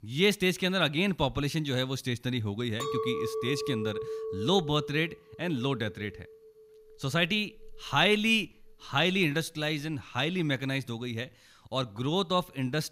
यह स्टेज के अंदर अगेन पॉपुलेशन जो है वो स्टेशनरी हो गई है क्योंकि इस स्टेज के अंदर low birth rate and low death rate है society highly highly highly and highly मैगनाइज हो गई है और ग्रोथ ऑफ